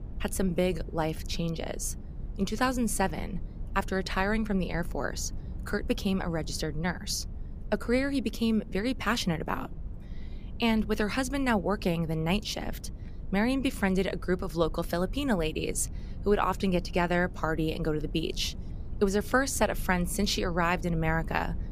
had some big life changes. In 2007, after retiring from the Air Force, Kurt became a registered nurse, a career he became very passionate about. And with her husband now working the night shift, Miriam befriended a group of local Filipina ladies who would often get together, party, and go to the beach. It was her first set of friends since she arrived in America